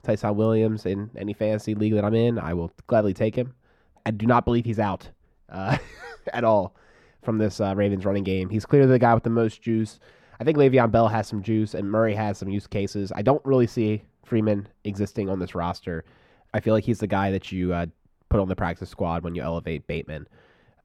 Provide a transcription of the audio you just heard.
Tyson Williams in any fantasy league that I'm in, I will gladly take him. I do not believe he's out uh, at all. From this uh, Ravens running game, he's clearly the guy with the most juice. I think Le'Veon Bell has some juice, and Murray has some use cases. I don't really see Freeman existing on this roster. I feel like he's the guy that you uh, put on the practice squad when you elevate Bateman.